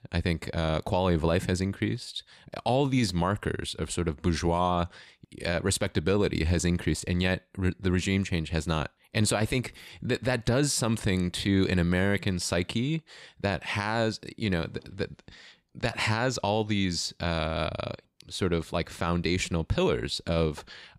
I think uh, quality of life has increased. All these markers of sort of bourgeois uh, respectability has increased, and yet re- the regime change has not. And so I think that, that does something to an American psyche that has, you know, that, that, that has all these uh, sort of like foundational pillars of